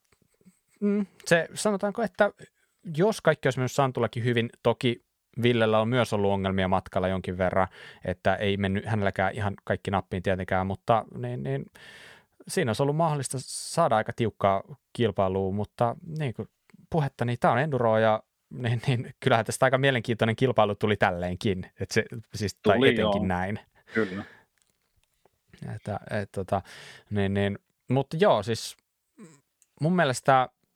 Mm, se, sanotaanko, että jos kaikki olisi mennyt Santullakin hyvin, toki Villellä on myös ollut ongelmia matkalla jonkin verran, että ei mennyt hänelläkään ihan kaikki nappiin tietenkään, mutta niin, niin siinä olisi ollut mahdollista saada aika tiukkaa kilpailua, mutta niin puhetta, niin tämä on Enduro, ja, niin, niin kyllähän tästä aika mielenkiintoinen kilpailu tuli tälleenkin, että se siis tuli tai joo. näin. Kyllä. Että, et, tota, niin, niin, mutta joo, siis mun mielestä